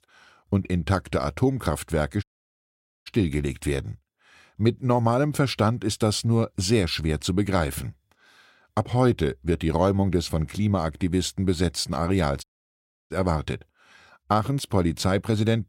und intakte Atomkraftwerke stillgelegt werden. Mit normalem Verstand ist das nur sehr schwer zu begreifen. Ab heute wird die Räumung des von Klimaaktivisten besetzten Areals erwartet. Aachens Polizeipräsident